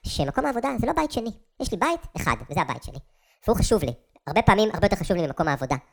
שמקום העבודה זה לא בית שני. יש לי בית אחד, וזה הבית שלי, והוא חשוב לי. הרבה פעמים הרבה יותר חשוב לי ממקום העבודה.